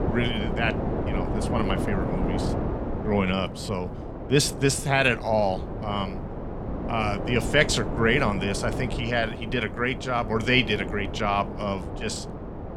really that, you know, that's one of my favorite movies growing up. So this, this had it all, um, uh, the effects are great on this. I think he had, he did a great job or they did a great job of just